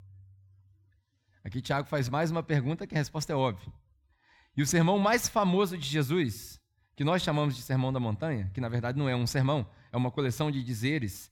Aqui Tiago faz mais uma pergunta que a resposta é óbvia. E o sermão mais famoso de Jesus, que nós chamamos de Sermão da Montanha, que na verdade não é um sermão, é uma coleção de dizeres